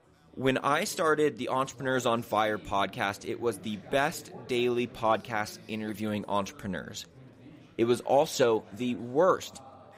When I started the Entrepreneurs on Fire podcast, it was the best daily podcast interviewing entrepreneurs. It was also the worst